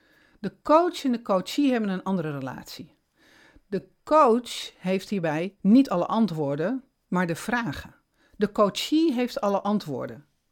De coach en de coachee hebben een andere relatie. De coach heeft hierbij niet alle antwoorden, maar de vragen. De coachee heeft alle antwoorden.